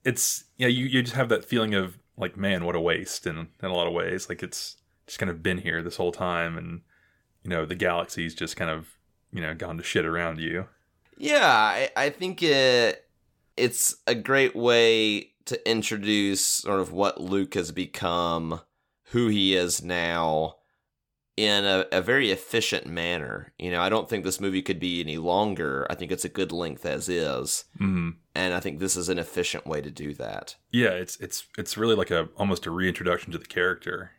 it's, you know, yeah. You, you just have that feeling of, like, man, what a waste in, in a lot of ways. Like, it's just kind of been here this whole time, and, you know, the galaxy's just kind of, you know, gone to shit around you. Yeah, I, I think it. It's a great way to introduce sort of what Luke has become, who he is now in a, a very efficient manner. You know, I don't think this movie could be any longer. I think it's a good length as is. Mhm. And I think this is an efficient way to do that. Yeah, it's it's it's really like a almost a reintroduction to the character.